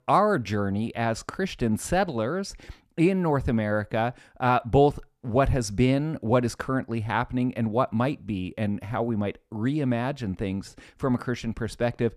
our journey as Christian settlers in North America, uh, both. What has been, what is currently happening, and what might be, and how we might reimagine things from a Christian perspective.